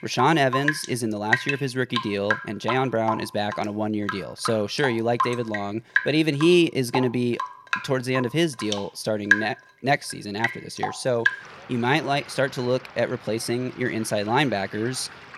Rashawn Evans is in the last year of his rookie deal, and Jayon Brown is back on a one year deal. So, sure, you like David Long, but even he is going to be towards the end of his deal starting ne- next season after this year. So, you might like start to look at replacing your inside linebackers.